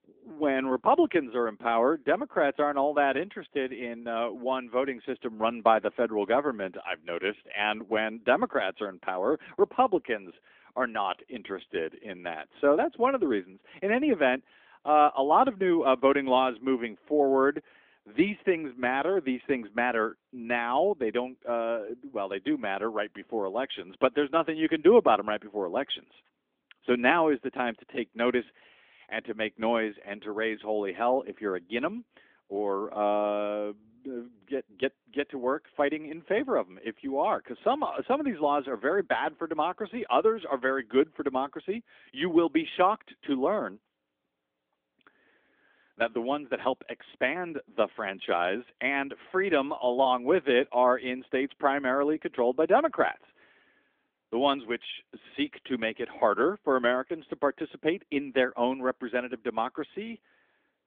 When Republicans are in power, Democrats aren't all that interested in uh, one voting system run by the federal government, I've noticed. And when Democrats are in power, Republicans are not interested in that. So that's one of the reasons. In any event, uh, a lot of new uh, voting laws moving forward. These things matter. These things matter now. They don't, uh, well, they do matter right before elections, but there's nothing you can do about them right before elections. So now is the time to take notice. And to make noise and to raise holy hell, if you're a them or uh, get get get to work fighting in favor of them, if you are, because some some of these laws are very bad for democracy. Others are very good for democracy. You will be shocked to learn that the ones that help expand the franchise and freedom, along with it, are in states primarily controlled by Democrats. The ones which seek to make it harder for Americans to participate in their own representative democracy